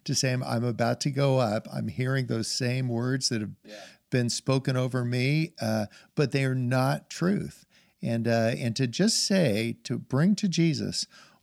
to say I'm, I'm about to go up. I'm hearing those same words that have yeah. been spoken over me, uh, but they are not truth and uh, and to just say to bring to Jesus